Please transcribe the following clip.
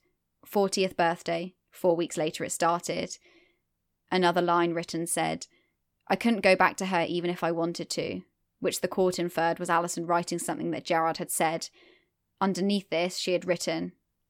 40th birthday, four weeks later it started. Another line written said, I couldn't go back to her even if I wanted to, which the court inferred was Alison writing something that Gerard had said. Underneath this, she had written,